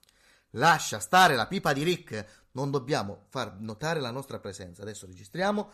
Lascia stare la pipa di Rick. Non dobbiamo far notare la nostra presenza. Adesso registriamo.